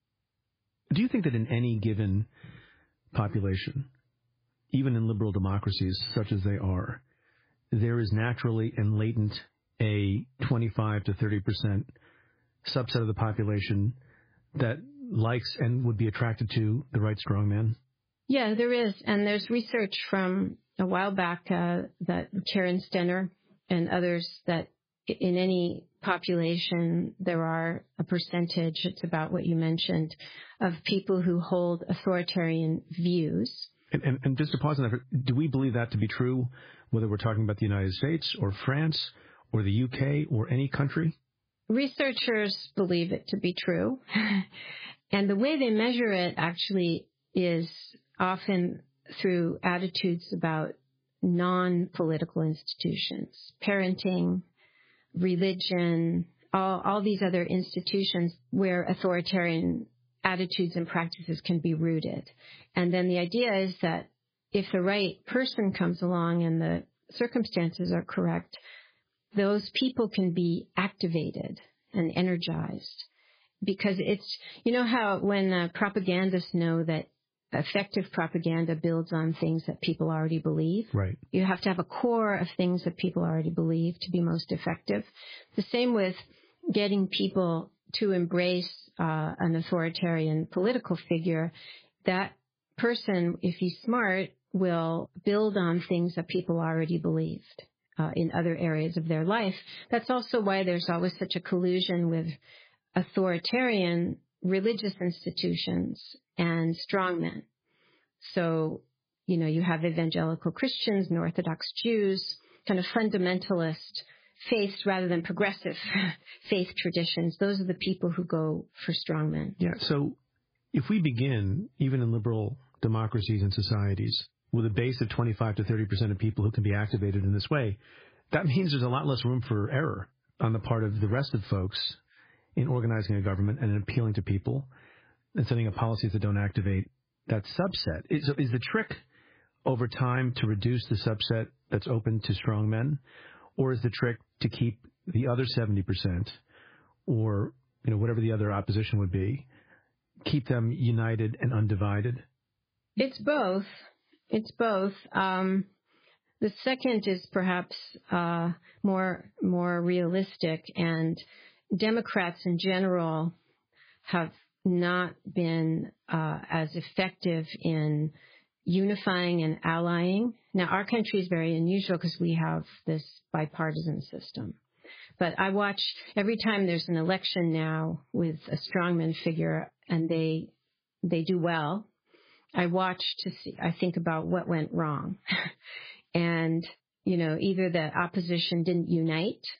Do you think that in any given population, even in liberal democracies such as they are, there is naturally and latent a 25 to 30% subset of the population that likes and would be attracted to the right strongman? Yeah, there is. And there's research from a while back uh, that Karen Stenner and others that in any population, there are a percentage, it's about what you mentioned, of people who hold authoritarian views. And, and, and just to pause on that, do we believe that to be true, whether we're talking about the United States or France or the UK or any country? Researchers believe it to be true. and the way they measure it actually is often through attitudes about non-political institutions, parenting, religion, all all these other institutions where authoritarian attitudes and practices can be rooted and then the idea is that if the right person comes along and the circumstances are correct those people can be activated and energized because it's you know how when uh, propagandists know that effective propaganda builds on things that people already believe right you have to have a core of things that people already believe to be most effective the same with getting people to embrace uh, an authoritarian political figure that person if he's smart will build on things that people already believed uh, in other areas of their life that's also why there's always such a collusion with authoritarian religious institutions and strong men so you know you have evangelical Christians Orthodox Jews kind of fundamentalist faiths rather than progressive faith traditions those are the people who go for strongmen. yeah so if we begin even in liberal, democracies and societies. with a base of 25 to 30 percent of people who can be activated in this way, that means there's a lot less room for error on the part of the rest of folks in organizing a government and in appealing to people and setting up policies that don't activate that subset. so is the trick over time to reduce the subset that's open to strongmen? or is the trick to keep the other 70 percent or, you know, whatever the other opposition would be, keep them united and undivided? It's both. It's both. Um, the second is perhaps uh, more more realistic, and Democrats in general have not been uh, as effective in unifying and allying. Now, our country is very unusual because we have this bipartisan system. But I watch every time there's an election now with a strongman figure, and they they do well. I watch to see, I think about what went wrong. and, you know, either the opposition didn't unite,